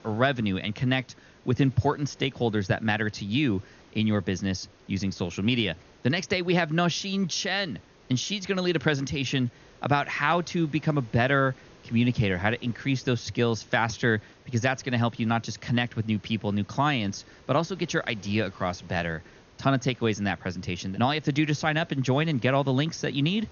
revenue and connect with important stakeholders that matter to you in your business using social media. The next day we have Nosheen Chen and she's gonna lead a presentation about how to become a better communicator, how to increase those skills faster because that's gonna help you not just connect with new people, new clients, but also get your idea across better ton of takeaways in that presentation then all you have to do to sign up and join and get all the links that you need